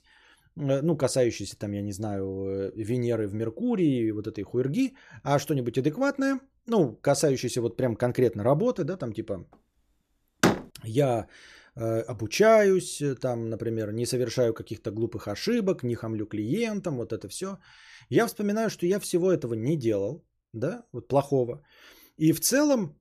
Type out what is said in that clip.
Ну касающаяся там, я не знаю, Венеры в Меркурии Вот этой хуэрги А что-нибудь адекватное ну, касающиеся вот прям конкретно работы, да, там типа я э, обучаюсь, там, например, не совершаю каких-то глупых ошибок, не хамлю клиентам, вот это все. Я вспоминаю, что я всего этого не делал, да, вот плохого. И в целом